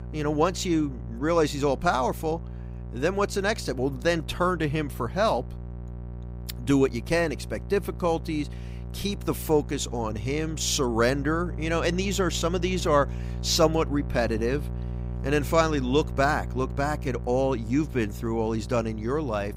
You know, once you realize He's all powerful, then what's the next step? Well, then turn to Him for help, do what you can, expect difficulties keep the focus on him, surrender you know and these are some of these are somewhat repetitive And then finally look back look back at all you've been through all he's done in your